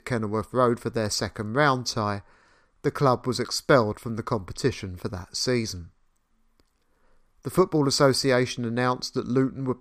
Kenilworth Road for their second round tie, the club was expelled from the competition for that season. The Football Association announced that Luton